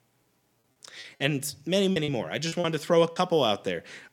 and many many more i just wanted to throw a couple out there